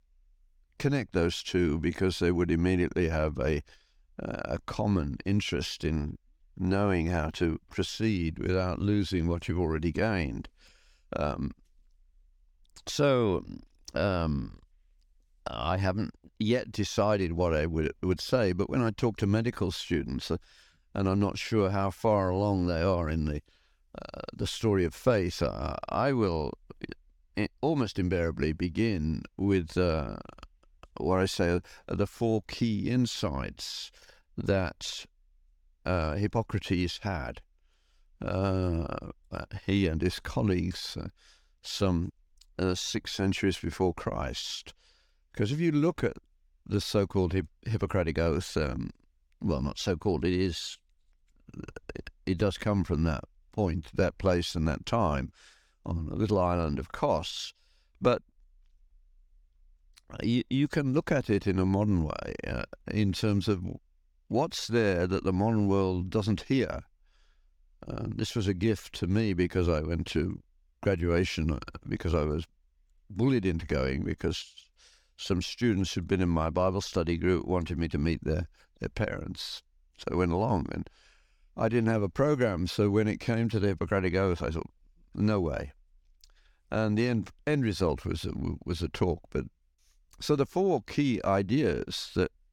connect those two because they would immediately have a uh, a common interest in knowing how to proceed without losing what you've already gained. Um, so. Um, I haven't yet decided what I would, would say, but when I talk to medical students, uh, and I'm not sure how far along they are in the uh, the story of faith, uh, I will almost invariably begin with uh, what I say are the four key insights that uh, Hippocrates had. Uh, he and his colleagues, uh, some uh, six centuries before Christ. Because if you look at the so-called Hi- Hippocratic Oath, um, well, not so-called; it is, it does come from that point, that place, and that time, on a little island of Kos. But you, you can look at it in a modern way, uh, in terms of what's there that the modern world doesn't hear. Uh, this was a gift to me because I went to graduation because I was bullied into going because. Some students who'd been in my Bible study group wanted me to meet their, their parents. So I went along and I didn't have a program. So when it came to the Hippocratic Oath, I thought, no way. And the end, end result was a, was a talk. But So the four key ideas that